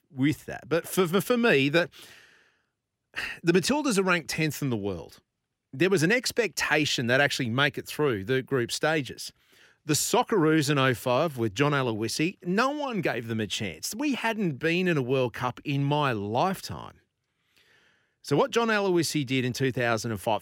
with that. But for, for, for me, that the Matildas are ranked 10th in the world. There was an expectation that actually make it through the group stages. The Socceroos in 05 with John Aloisi, no one gave them a chance. We hadn't been in a World Cup in my lifetime. So what John Aloisi did in